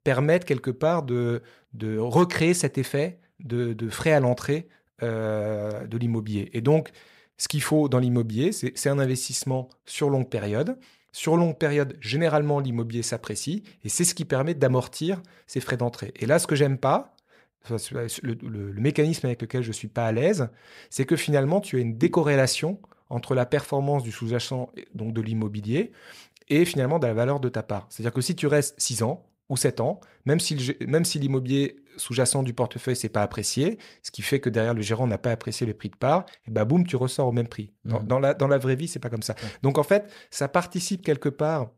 permettent quelque part de, de recréer cet effet de, de frais à l'entrée. Euh, de l'immobilier. Et donc, ce qu'il faut dans l'immobilier, c'est, c'est un investissement sur longue période. Sur longue période, généralement, l'immobilier s'apprécie et c'est ce qui permet d'amortir ses frais d'entrée. Et là, ce que j'aime pas, le, le, le mécanisme avec lequel je suis pas à l'aise, c'est que finalement, tu as une décorrélation entre la performance du sous-achat, donc de l'immobilier, et finalement de la valeur de ta part. C'est-à-dire que si tu restes 6 ans, ou sept ans même si le, même si l'immobilier sous-jacent du portefeuille c'est pas apprécié ce qui fait que derrière le gérant n'a pas apprécié le prix de part et bah ben boum tu ressors au même prix dans, mmh. dans la dans la vraie vie c'est pas comme ça mmh. donc en fait ça participe quelque part